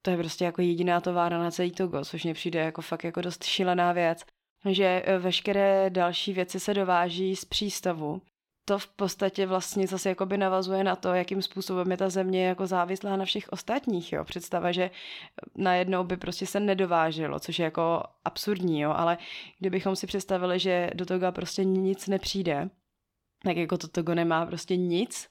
to je prostě jako jediná továrna na celý togo, což mě přijde jako fakt jako dost šílená věc, že veškeré další věci se dováží z přístavu, to v podstatě vlastně zase by navazuje na to, jakým způsobem je ta země jako závislá na všech ostatních, jo. Představa, že najednou by prostě se nedováželo, což je jako absurdní, jo, ale kdybychom si představili, že do toho prostě nic nepřijde, tak jako to toho nemá prostě nic,